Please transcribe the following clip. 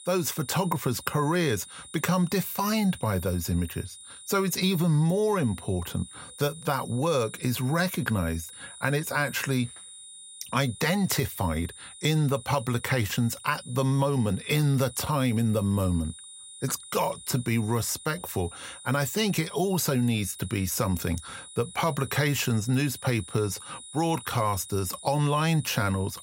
those photographers' careers become defined by those images. So it's even more important that that work is recognized and it's actually identified in the publications at the moment, in the time, in the moment. It's got to be respectful. And I think it also needs to be something that publications, newspapers, broadcasters, online channels